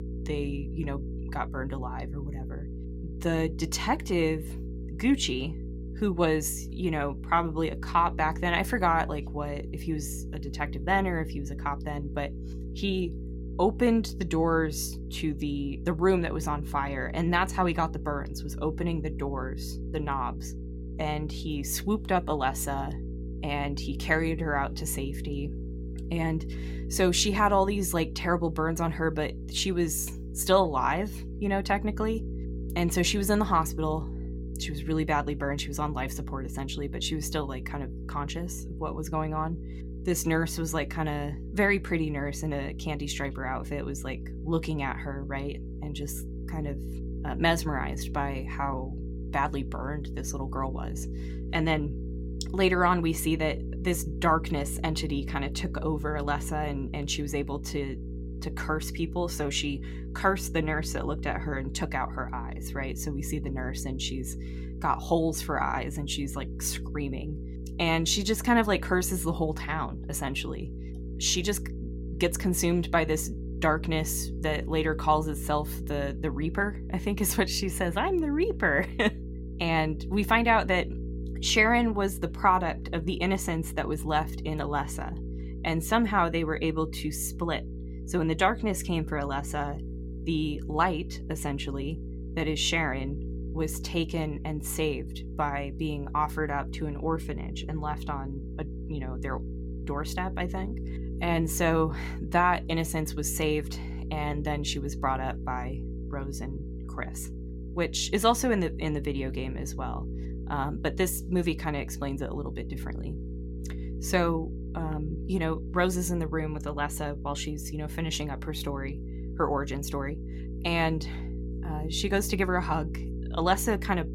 they, you know, got burned alive or whatever. The detective Gucci who was, you know, probably a cop back then. I forgot like what if he was a detective then or if he was a cop then, but he opened the doors to the the room that was on fire and that's how he got the burns was opening the doors the knobs and he swooped up alessa and he carried her out to safety and so she had all these like terrible burns on her but she was still alive you know technically and so she was in the hospital she was really badly burned she was on life support essentially but she was still like kind of conscious of what was going on this nurse was like kind of very pretty nurse in a candy striper outfit. It was like looking at her right and just kind of uh, mesmerized by how badly burned this little girl was. And then later on, we see that this darkness entity kind of took over Alessa and and she was able to to curse people. So she cursed the nurse that looked at her and took out her eyes. Right. So we see the nurse and she's got holes for eyes and she's like screaming and she just kind of like curses the whole town essentially she just c- gets consumed by this darkness that later calls itself the the reaper i think is what she says i'm the reaper and we find out that sharon was the product of the innocence that was left in alessa and somehow they were able to split so when the darkness came for alessa the light essentially that is sharon was taken and saved by being offered up to an orphanage and left on a you know their doorstep i think and so that innocence was saved and then she was brought up by rose and chris which is also in the in the video game as well um, but this movie kind of explains it a little bit differently so um, you know rose is in the room with alessa while she's you know finishing up her story her origin story and uh, she goes to give her a hug Alessa kind of